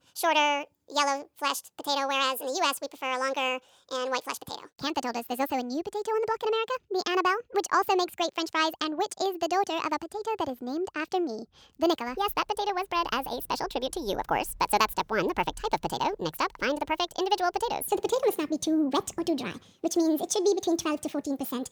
shorter, yellow fleshed potato, whereas in the U.S. we prefer a longer and white flesh potato. cantha told us there's also a new potato on the block in america the annabelle which also makes great french fries and which is the daughter of a potato that is named after me the nicola. yes that potato was bred as a special tribute to you of course but so that's step one the perfect type of potato next up find the perfect individual potatoes. so the potato must not be too wet or too dry which means it should be between twelve to fourteen percent.